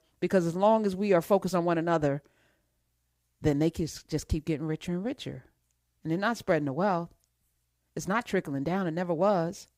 because as long as we are focused on one another, then they just keep getting richer and richer. And they're not spreading the wealth, it's not trickling down. It never was.